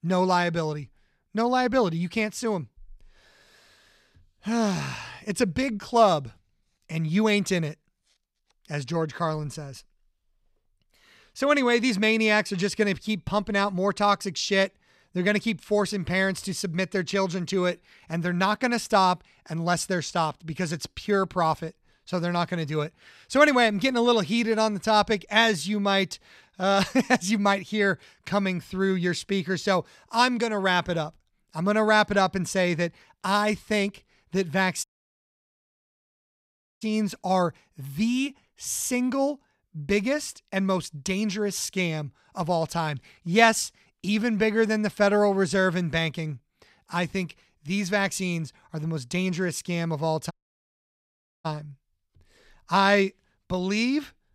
no liability. No liability, you can't sue them. It's a big club and you ain't in it as George Carlin says. So anyway, these maniacs are just going to keep pumping out more toxic shit. They're going to keep forcing parents to submit their children to it and they're not going to stop unless they're stopped because it's pure profit, so they're not going to do it. So anyway, I'm getting a little heated on the topic as you might uh, as you might hear coming through your speaker. So, I'm going to wrap it up. I'm going to wrap it up and say that I think That vaccines are the single biggest and most dangerous scam of all time. Yes, even bigger than the Federal Reserve and banking. I think these vaccines are the most dangerous scam of all time. I believe